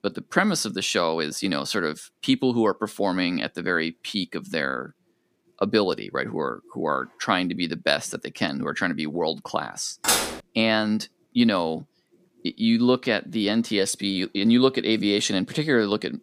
but the premise of the show is, you know, sort of people who are performing at the very peak of their ability, right? Who are who are trying to be the best that they can, who are trying to be world class. And you know, you look at the NTSB and you look at aviation, and particularly look at